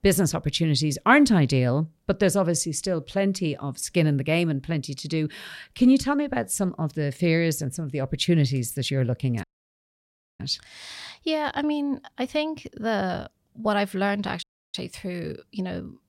business opportunities aren't ideal but there's obviously still plenty of skin in the game and plenty to do can you tell me about some of the fears and some of the opportunities that you're looking at yeah i mean i think the what i've learned actually through you know